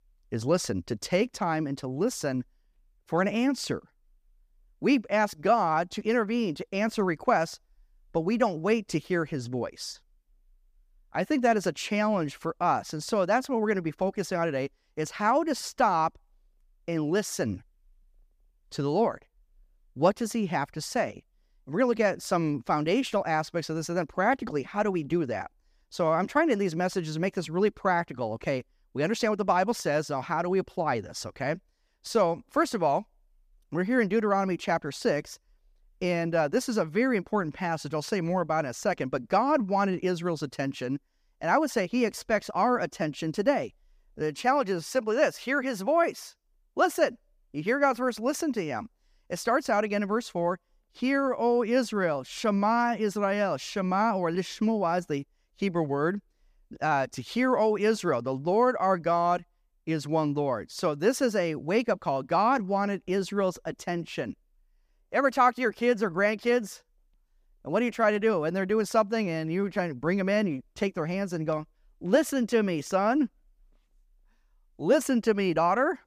is listen to take time and to listen for an answer we ask god to intervene to answer requests but we don't wait to hear his voice i think that is a challenge for us and so that's what we're going to be focusing on today is how to stop and listen to the lord what does he have to say we're going to look at some foundational aspects of this and then practically how do we do that so i'm trying to in these messages make this really practical okay we understand what the bible says now so how do we apply this okay so first of all we're here in Deuteronomy chapter six, and uh, this is a very important passage. I'll say more about it in a second. But God wanted Israel's attention, and I would say He expects our attention today. The challenge is simply this: Hear His voice. Listen. You hear God's voice. Listen to Him. It starts out again in verse four: Hear, O Israel. Shema Israel. Shema or Lishmua is the Hebrew word uh, to hear, O Israel. The Lord our God. Is one Lord. So this is a wake up call. God wanted Israel's attention. Ever talk to your kids or grandkids, and what do you try to do? And they're doing something, and you're trying to bring them in. You take their hands and go, "Listen to me, son. Listen to me, daughter.